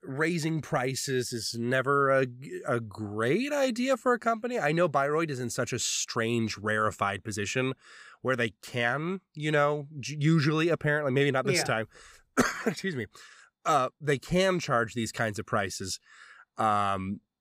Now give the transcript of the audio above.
raising prices is never a a great idea for a company. I know Byroid is in such a strange, rarefied position where they can you know usually apparently maybe not this yeah. time. Excuse me. Uh, they can charge these kinds of prices. Um.